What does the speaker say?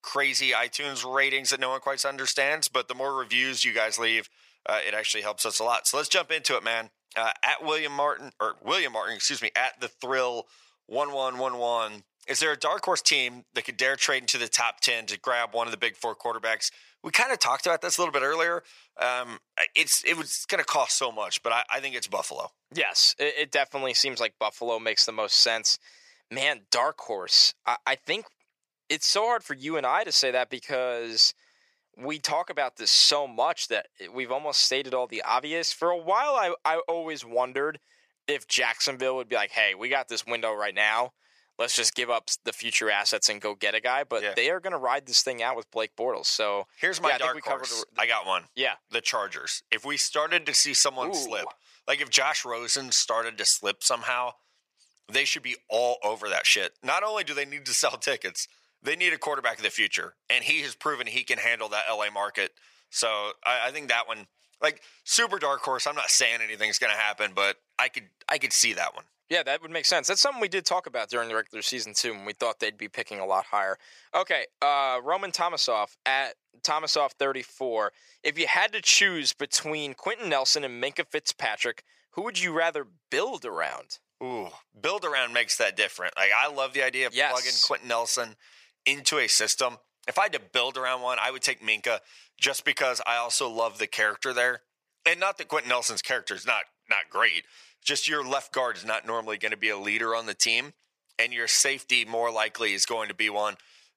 crazy iTunes ratings that no one quite understands. But the more reviews you guys leave, uh, it actually helps us a lot. So let's jump into it, man. Uh, at William Martin or William Martin, excuse me, at the Thrill One One One One is there a dark horse team that could dare trade into the top 10 to grab one of the big four quarterbacks? We kind of talked about this a little bit earlier. Um, it's, it was going to cost so much, but I, I think it's Buffalo. Yes. It, it definitely seems like Buffalo makes the most sense, man. Dark horse. I, I think it's so hard for you and I to say that because we talk about this so much that we've almost stated all the obvious for a while. I, I always wondered if Jacksonville would be like, Hey, we got this window right now. Let's just give up the future assets and go get a guy, but yeah. they are going to ride this thing out with Blake Bortles. So here's my yeah, dark horse. I got one. Yeah, the Chargers. If we started to see someone Ooh. slip, like if Josh Rosen started to slip somehow, they should be all over that shit. Not only do they need to sell tickets, they need a quarterback of the future, and he has proven he can handle that LA market. So I, I think that one, like super dark horse. I'm not saying anything's going to happen, but I could I could see that one. Yeah, that would make sense. That's something we did talk about during the regular season too, and we thought they'd be picking a lot higher. Okay, uh, Roman Thomasoff at Thomasov 34. If you had to choose between Quentin Nelson and Minka Fitzpatrick, who would you rather build around? Ooh, build around makes that different. Like I love the idea of yes. plugging Quentin Nelson into a system. If I had to build around one, I would take Minka just because I also love the character there. And not that Quentin Nelson's character is not not great just your left guard is not normally going to be a leader on the team and your safety more likely is going to be one